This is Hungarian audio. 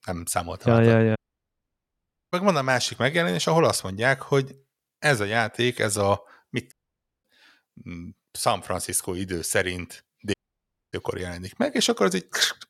nem számolhatunk ja, az ja, ja, Meg van a másik megjelenés, ahol azt mondják, hogy ez a játék, ez a, mit San Francisco idő szerint. Délután kettőkor jelenik meg, és akkor az így